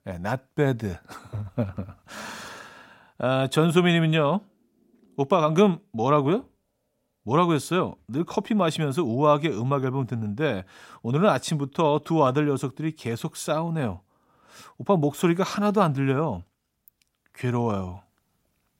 Yeah, not bad. 아, 전소민님은요, 오빠 방금 뭐라고요? 뭐라고 했어요? 늘 커피 마시면서 우아하게 음악 앨범 듣는데 오늘은 아침부터 두 아들 녀석들이 계속 싸우네요. 오빠 목소리가 하나도 안 들려요. 괴로워요.